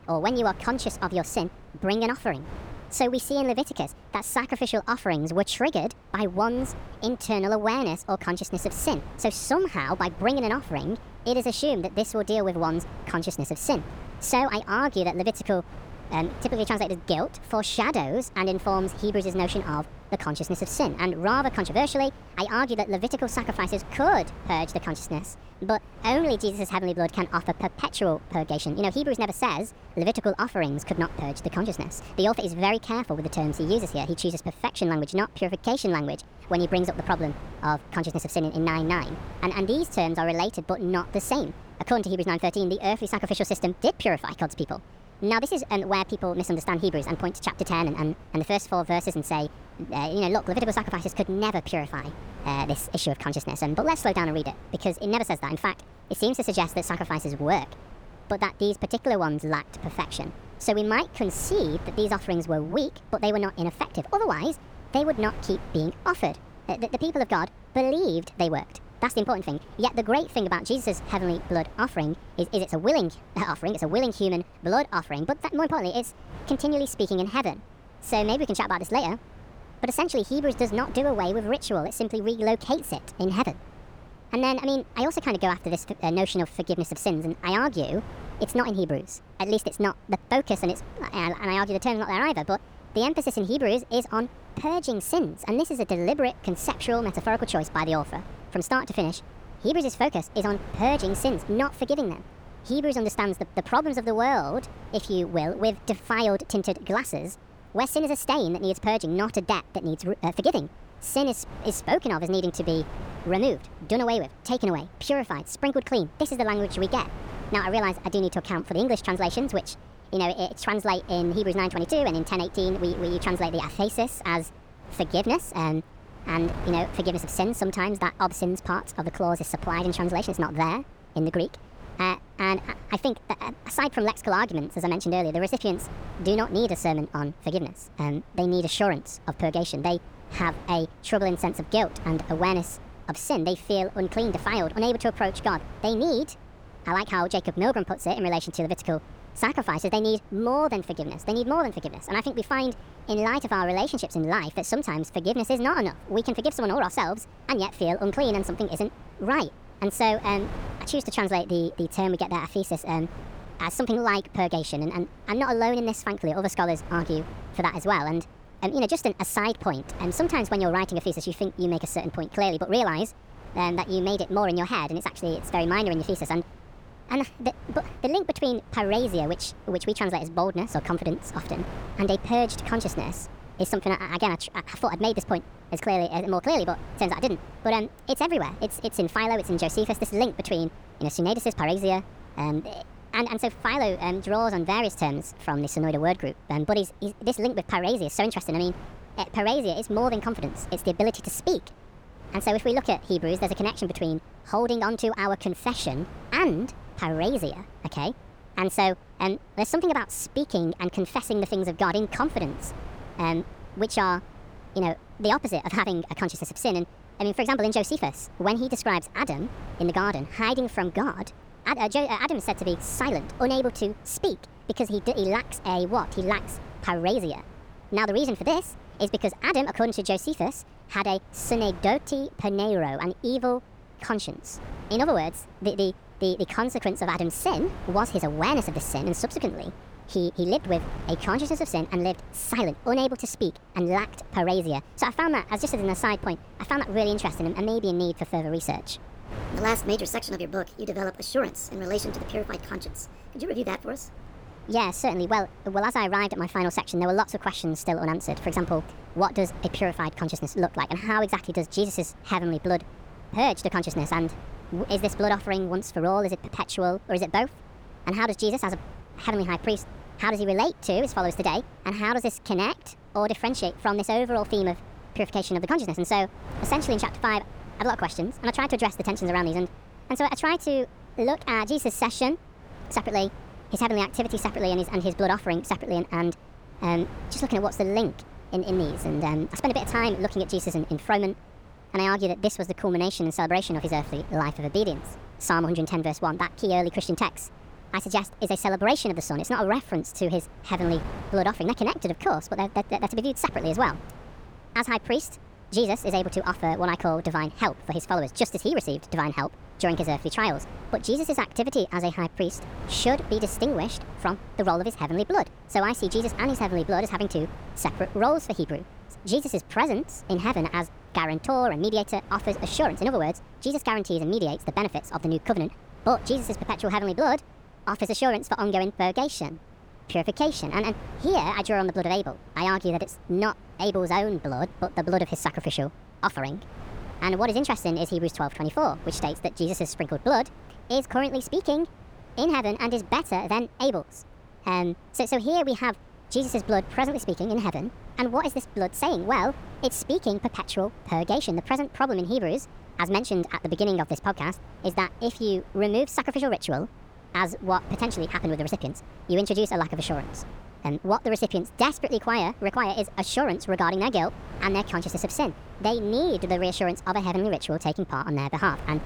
or when you are conscious of your sin, bring an offering. So we see in Leviticus that sacrificial offerings were triggered. By one's internal awareness or consciousness of sin. So, somehow, by bringing an offering, it is assumed that this will deal with one's consciousness of sin. So, I argue that Levitical, um, typically translated as guilt, foreshadows and informs Hebrews' notion of the consciousness of sin. And rather controversially, I argue that Levitical sacrifices could purge the consciousness, but only Jesus' heavenly blood can offer perpetual purgation. You know, Hebrews never says Levitical offerings could not purge the consciousness. The author is very careful with the terms he uses here. He chooses perfection language, not purification language, when he brings up the problem of consciousness of sin in 9 9. And, and these terms are related, but not the same. According to Hebrews 9.13, the earthly sacrificial system did purify God's people. Now this is um, where people misunderstand Hebrews and point to chapter ten and and, and the first four verses and say, uh, you know, look, Levitical sacrifices could never purify uh, this issue of consciousness. Um, but let's slow down and read it because it never says that. In fact, it seems to suggest that sacrifices work, but that these particular ones lacked perfection. So we might concede that these offerings were weak, but they were not ineffective. Otherwise they would not keep being offered the, the, the people of god believed they worked that's the important thing yet the great thing about jesus' heavenly blood offering is, is it's a willing offering it's a willing human blood offering but that more importantly it's continually speaking in heaven so maybe we can chat about this later but essentially hebrews does not do away with ritual it simply relocates it in heaven and then i mean i also kind of go after this uh, notion of forgiveness of sins and i argue it's not in hebrews at least it's not the focus and it's and i argue the term's not there either but the emphasis in hebrews is on purging sins and this is a deliberate conceptual metaphorical choice by the author from start to finish hebrews' focus is on purging sins not forgiving them Hebrews understands the, the problems of the world, if you will, with defiled tinted glasses, where sin is a stain that needs purging, not a debt that needs uh, forgiving. Sin is, is spoken of as needing to be removed, done away with, taken away, purified, sprinkled clean. This is the language we get. Now, I realize I do need to account for the English translations, which. You know, it, it translate in Hebrews 9, 22. and in ten eighteen. We we translate the aphasis as forgiveness, um, and you know, forgiveness of sins. Sometimes that ob sins part of the clause is supplied in translation. It's not there in the Greek, uh, and I, I think that aside from lexical arguments, as I mentioned earlier, the recipients. Do not need a sermon on forgiveness. Um, they need assurance of purgation. They have a troubling sense of guilt and awareness of sin. They feel unclean, defiled, unable to approach God. They need, I like how Jacob Milgram puts it in relation to Levitical sacrifices, they need more than forgiveness. They need more than forgiveness. And I think we find in light of our relationships in life, that sometimes forgiveness is not enough. We can forgive someone or ourselves and yet feel unclean and something isn't right. And so um, I choose to translate the the term we get there, a thesis, um, as something like purgation. And, and I'm not alone in this, thankfully. Other scholars argue for that as well. And um you know just an a side point and um, sometimes when you're writing a thesis you think you make a certain point clearly but realize then um, that you made it more in your head and it's actually it's very minor in your thesis and and the, the but the link between parasia which which we translate as boldness or confidence often and a purged consciousness is something I, I, again I, tr- I i thought i'd made this point as clearly as more clearly but it turns out i didn't but um it's everywhere. It's it's in Philo, it's in Josephus, this link between, you know, synodesis, parasia. Um, and, and so Philo um, draws on various terms from the sunoida word group. Um, but he's, he's, this link with parasia is so interesting. I mean, parasia is more than confidence, it's the ability to speak. And so if we look at Hebrews, there's a connection between holding on to our confession and parasia. Okay? And so um, there's something about speaking and confessing the things of God in confidence um, which are, you know, the opposite of having a consciousness of sin. And I mean for example, in Josephus, when he describes Adam in the garden hiding from God, Ad- uh, jo- uh, Adam is said to be silent, unable to speak because he, d- he lacks a what? He lacks parasia. Now the reason for this is because Adam, according to Josephus, had a sinedoti peneiro, an evil conscience. In other words, the, the the the consequence of Adam's sin was his awareness of the sin, and subsequently, he he lived with a consciousness of sin and lived silent, unable to speak, and lacked parasia. So I found that as just as an aside point. I found that really interesting, and maybe in need for further research. In the last major section of your book, you develop assurance in relation to the purified conscience. Could you review that for us? Yeah, certainly. Well, well, as I arrived at my final section, there were lots of questions still unanswered. For example, what does a purified consciousness look like, and how exactly does Jesus's heavenly blood purge the consciousness and? Is this blood offering once for all? Is it perpetual, or is it both? And how does Jesus, as a heavenly high priest, how does he relate to his followers today? And how does this connect or differentiate from this overall theme of purification of the consciousness? And so essentially, in chapter five, I have a lot of questions, and I tried to address the tensions around these. and and so I try to look at Jesus' session separately. His heavenly activity separately and his and his blood offering separately, and, and um, just looking at what's the link in, in these. And um, I spend a bit of time looking at Jesus in, in Frohman and I argue that this was the culmination and celebration of his earthly life of obedience. Psalm 110, verse 1, that key early Christian text, I suggest, is a celebration of the Son. It's not a reference to his heavenly. Blood offering. They're connected, of course, but they're, they're, they're to be viewed separately as well. As high priest, Jesus is able to offer what I call divine help for his followers, just as he received divine help during his earthly trials. But Jesus's activity as a high priest should be distinguished from the role of his heavenly blood. So I see Jesus and his heavenly blood as having two separate roles for Hebrew. Jesus' presence in heaven as Guarantor and mediator offers assurance. In other words, Jesus guarantees and mediates the benefits of the new covenant, but Jesus' perpetual heavenly blood offers assurance for ongoing purgation, purification. And, and here I draw on the blood of Abel. I argue that it's not Abel's own blood, but the blood of his sacrificial offering. And what is interesting is Hebrews twelve twenty four, which states that Jesus' sprinkled blood. Is currently speaking in heaven and is better than Abel's. Um, so, so here we have Jesus' blood presently speaking in heaven. And what is this blood saying? Well, it's speaking perpetual purgation. The present problem in Hebrews, as mentioned at the beginning of this podcast, is that if you remove sacrificial ritual as what potentially happened with the recipients, you introduce a lack of assurance. Um, what the recipients desperately acquire, require is assurance regarding their guilt and their consciousness of sin. They need the reassurance of a heavenly ritual taking part on their behalf. And,